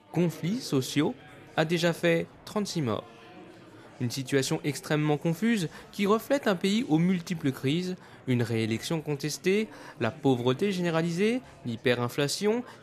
Conflits Sociaux, a déjà fait 36 morts. Une situation extrêmement confuse qui reflète un pays aux multiples crises, une réélection contestée, la pauvreté généralisée, l'hyperinflation